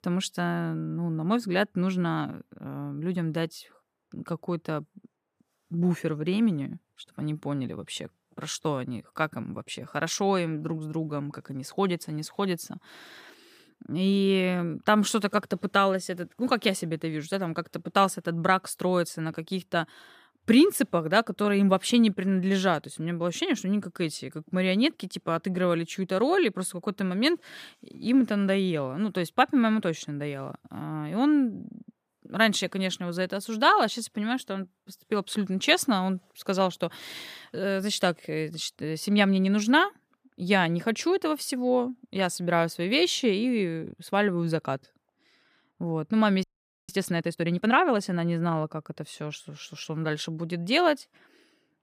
что, ну, на мой взгляд, нужно людям дать какой-то буфер времени, чтобы они поняли вообще про что они, как им вообще хорошо им друг с другом, как они сходятся, не сходятся, и там что-то как-то пыталось этот, ну, как я себе это вижу, да, там как-то пытался этот брак строиться на каких-то принципах, да, которые им вообще не принадлежат. То есть у меня было ощущение, что они как эти, как марионетки, типа, отыгрывали чью-то роль, и просто в какой-то момент им это надоело. Ну, то есть папе моему точно надоело. И он... Раньше я, конечно, его за это осуждала, а сейчас я понимаю, что он поступил абсолютно честно. Он сказал, что, значит, так, значит, семья мне не нужна, я не хочу этого всего, я собираю свои вещи и сваливаю в закат. Вот. Ну, маме, естественно, эта история не понравилась, она не знала, как это все, что, что он дальше будет делать,